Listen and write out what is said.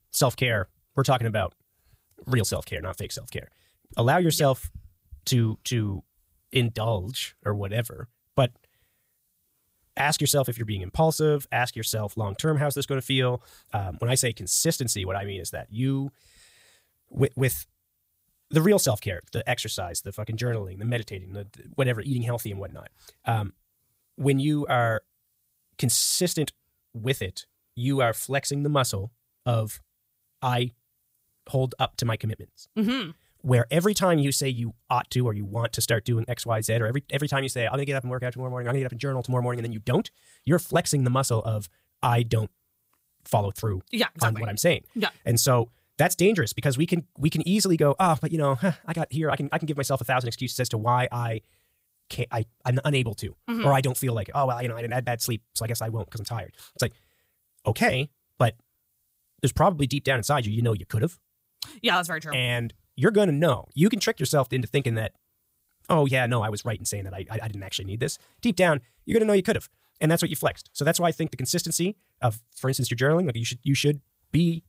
self-care we're talking about real self-care, not fake self-care. Allow yourself yeah. to to yeah. indulge or whatever, but ask yourself if you're being impulsive, ask yourself long-term how's this going to feel? Um, when I say consistency, what I mean is that you, with, with the real self care, the exercise, the fucking journaling, the meditating, the whatever, eating healthy and whatnot, um, when you are consistent with it, you are flexing the muscle of I hold up to my commitments. Mm mm-hmm. Where every time you say you ought to or you want to start doing X Y Z, or every every time you say I'm going to get up and work out tomorrow morning or I'm going to get up and journal tomorrow morning, and then you don't, you're flexing the muscle of I don't follow through. Yeah, exactly. On what I'm saying. Yeah, and so that's dangerous because we can we can easily go, oh, but you know, huh, I got here. I can I can give myself a thousand excuses as to why I can't. I. I'm unable to, mm-hmm. or I don't feel like it. Oh, well, you know, I didn't add bad sleep, so I guess I won't because I'm tired. It's like, okay, but there's probably deep down inside you, you know, you could have. Yeah, that's very true. And you're going to know. You can trick yourself into thinking that, oh, yeah, no, I was right in saying that I, I, I didn't actually need this. Deep down, you're going to know you could have. And that's what you flexed. So that's why I think the consistency of, for instance, you're journaling. Like you should, you should be